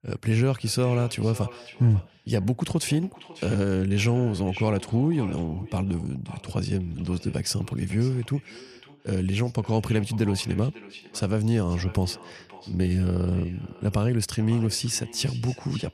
Pleasure qui sort là, tu vois. Il enfin, mmh. y a beaucoup trop de films. Euh, ouais. Les gens ont encore la trouille, on, on parle de, de troisième dose de vaccin pour les vieux et tout. Euh, les gens n'ont pas encore pris l'habitude d'aller au cinéma. Ça va venir, hein, je pense. Mais euh, l'appareil, le streaming aussi, ça tire beaucoup, il y a